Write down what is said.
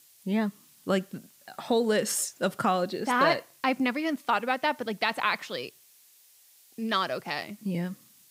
oh yeah like whole list of colleges that, that- i've never even thought about that but like that's actually not okay yeah